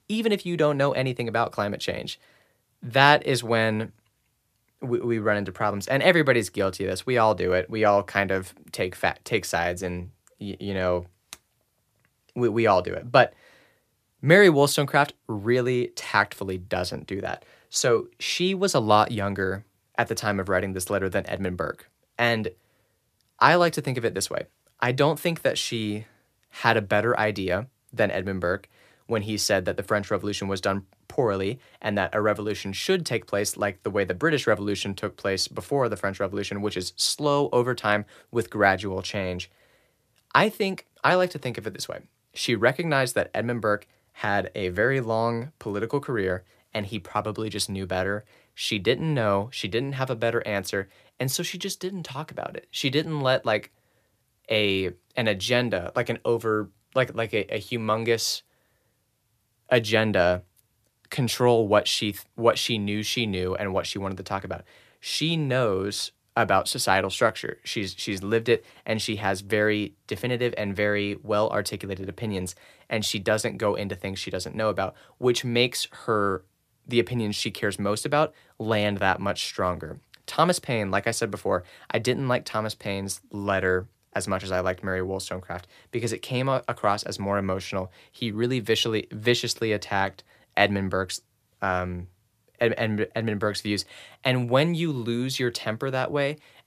even if you don't know anything about climate change that is when we, we run into problems and everybody's guilty of this we all do it. We all kind of take fat, take sides and y- you know we, we all do it. but Mary Wollstonecraft really tactfully doesn't do that. So she was a lot younger at the time of writing this letter than Edmund Burke. and I like to think of it this way. I don't think that she had a better idea than Edmund Burke when he said that the French Revolution was done. Poorly, and that a revolution should take place like the way the british revolution took place before the french revolution which is slow over time with gradual change i think i like to think of it this way she recognized that edmund burke had a very long political career and he probably just knew better she didn't know she didn't have a better answer and so she just didn't talk about it she didn't let like a an agenda like an over like like a, a humongous agenda control what she th- what she knew she knew and what she wanted to talk about. She knows about societal structure. She's she's lived it and she has very definitive and very well articulated opinions and she doesn't go into things she doesn't know about, which makes her the opinions she cares most about land that much stronger. Thomas Paine, like I said before, I didn't like Thomas Paine's letter as much as I liked Mary Wollstonecraft because it came across as more emotional. He really visually viciously attacked Edmund Burke's um, Ed- Ed- Edmund Burke's views, and when you lose your temper that way,